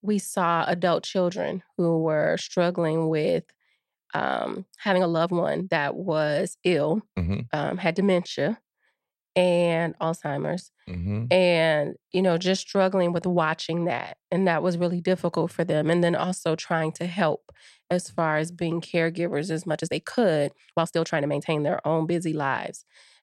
we saw adult children who were struggling with um, having a loved one that was ill mm-hmm. um, had dementia and alzheimer's mm-hmm. and you know just struggling with watching that and that was really difficult for them and then also trying to help as far as being caregivers as much as they could while still trying to maintain their own busy lives